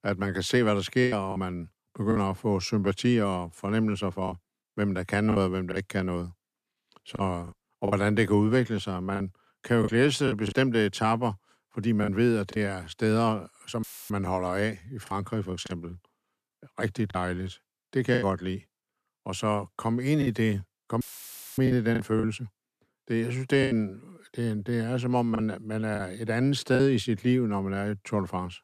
At man kan se, hvad der sker, og man begynder at få sympati og fornemmelser for, hvem der kan noget, og hvem der ikke kan noget. Så, og hvordan det kan udvikle sig. Man kan jo bestemte etapper, fordi man ved, at det er steder, som man holder af. I Frankrig for eksempel. Rigtig dejligt. Det kan jeg godt lide og så komme ind i det, komme ind i den følelse. Det, jeg synes, det er, en, det er, en, det er som om, man, man er et andet sted i sit liv, når man er i Torlefars.